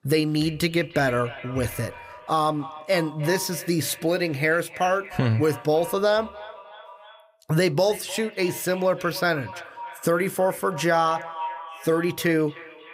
they need to get better with it. Um, and this is the splitting hairs part hmm. with both of them. They both shoot a similar percentage. 34 for Ja, 32